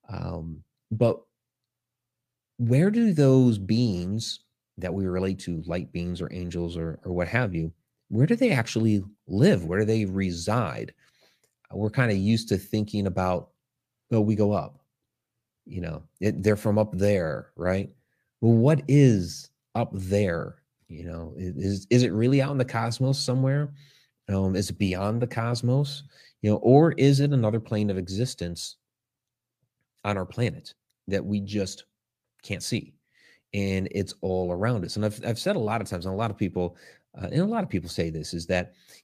but where do those beings? that we relate to light beings or angels or, or what have you where do they actually live where do they reside we're kind of used to thinking about oh we go up you know it, they're from up there right well what is up there you know is is it really out in the cosmos somewhere um, is it beyond the cosmos you know or is it another plane of existence on our planet that we just can't see and it's all around us. And I've, I've said a lot of times, and a lot of people, uh, and a lot of people say this: is that